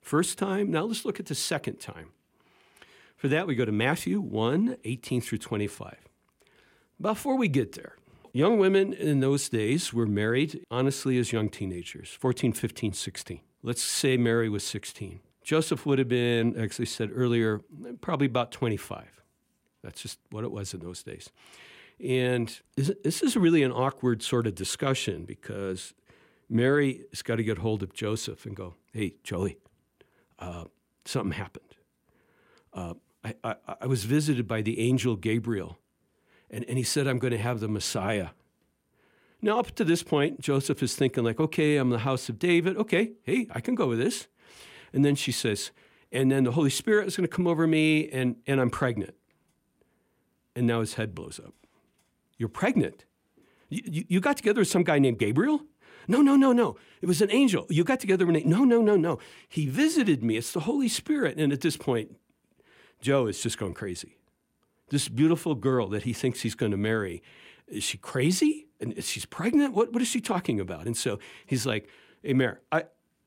first time. Now let's look at the second time. For that, we go to Matthew 1 18 through 25. Before we get there, Young women in those days were married, honestly, as young teenagers, 14, 15, 16. Let's say Mary was 16. Joseph would have been, as like I said earlier, probably about 25. That's just what it was in those days. And this is really an awkward sort of discussion because Mary has got to get hold of Joseph and go, hey, Joey, uh, something happened. Uh, I, I, I was visited by the angel Gabriel. And, and he said, I'm going to have the Messiah. Now, up to this point, Joseph is thinking, like, okay, I'm the house of David. Okay, hey, I can go with this. And then she says, and then the Holy Spirit is going to come over me and, and I'm pregnant. And now his head blows up. You're pregnant. You, you, you got together with some guy named Gabriel? No, no, no, no. It was an angel. You got together with no, no, no, no. He visited me. It's the Holy Spirit. And at this point, Joe is just going crazy. This beautiful girl that he thinks he's going to marry, is she crazy? And she's pregnant? What, what is she talking about? And so he's like, hey, Mayor, I,